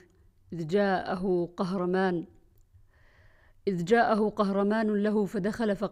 اذ جاءه قهرمان اذ جاءه قهرمان له فدخل